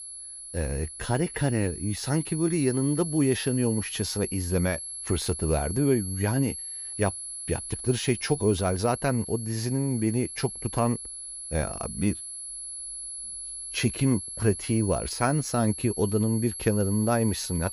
e, kare kare sanki böyle yanında bu yaşanıyormuşçasına izleme fırsatı verdi ve yani yap, yaptıkları şey çok özel. Zaten o dizinin beni çok tutan e, bir ...çekim pratiği var... ...sen sanki odanın bir kenarındaymışsın...